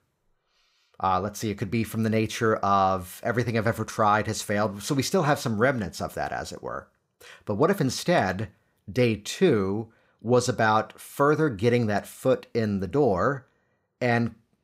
Uh, let's see, it could be from the nature of everything I've ever tried has failed. So we still have some remnants of that, as it were. But what if instead day two was about further getting that foot in the door and